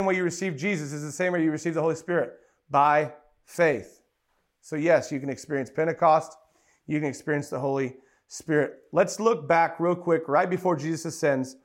way you receive Jesus is the same way you receive the Holy Spirit by faith. So yes, you can experience Pentecost. You can experience the Holy Spirit. Let's look back real quick right before Jesus ascends